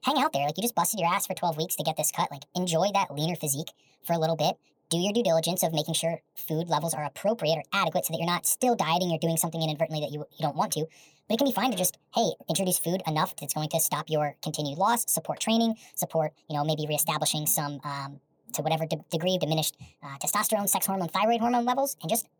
Hang out there, like you just busted your ass for twelve weeks to get this cut. Like enjoy that leaner physique for a little bit. Do your due diligence of making sure food levels are appropriate or adequate, so that you're not still dieting. You're doing something inadvertently that you you don't want to. But it can be fine to just hey introduce food enough that's going to stop your continued loss, support training, support you know maybe reestablishing some um, to whatever de- degree diminished. Uh, testosterone, sex hormone, thyroid hormone levels, and just